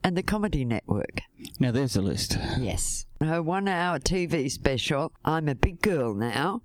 and the Comedy Network. Now, there's a list. Yes, her one-hour TV special, "I'm a Big Girl Now."